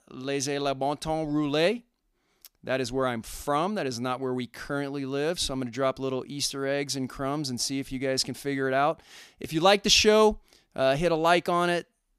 laissez le bon temps rouler. That is where I'm from. That is not where we currently live. So I'm going to drop little Easter eggs and crumbs and see if you guys can figure it out. If you like the show, uh, hit a like on it.